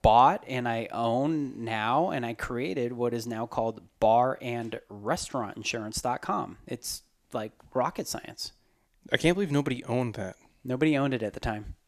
bought and I own now, and I created what is now called Bar and Restaurant barandrestaurantinsurance.com. It's like rocket science. I can't believe nobody owned that nobody owned it at the time